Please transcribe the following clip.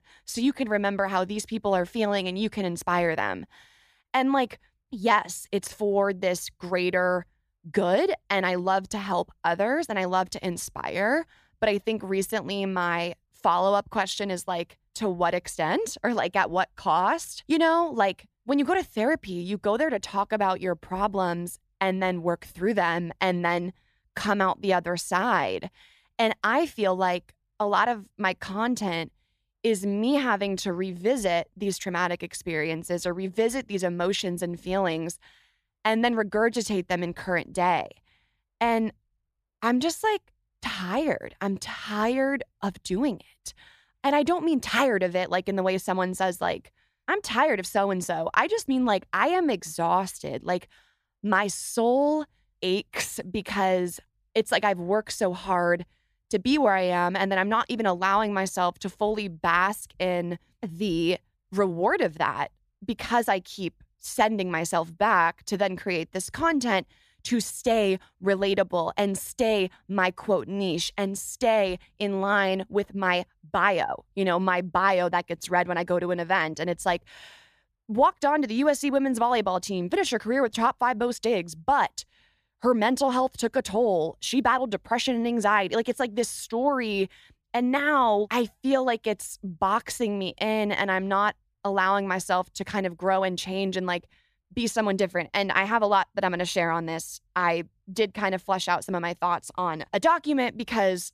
so you can remember how these people are feeling and you can inspire them. And, like, yes, it's for this greater good. And I love to help others and I love to inspire. But I think recently my follow up question is, like, to what extent or like at what cost? You know, like when you go to therapy, you go there to talk about your problems and then work through them and then come out the other side. And I feel like a lot of my content is me having to revisit these traumatic experiences or revisit these emotions and feelings and then regurgitate them in current day. And I'm just like tired. I'm tired of doing it. And I don't mean tired of it like in the way someone says like I'm tired of so and so. I just mean like I am exhausted. Like my soul Aches because it's like I've worked so hard to be where I am, and then I'm not even allowing myself to fully bask in the reward of that because I keep sending myself back to then create this content to stay relatable and stay my quote niche and stay in line with my bio you know, my bio that gets read when I go to an event. And it's like, walked on to the USC women's volleyball team, finished your career with top five most digs, but her mental health took a toll she battled depression and anxiety like it's like this story and now i feel like it's boxing me in and i'm not allowing myself to kind of grow and change and like be someone different and i have a lot that i'm going to share on this i did kind of flush out some of my thoughts on a document because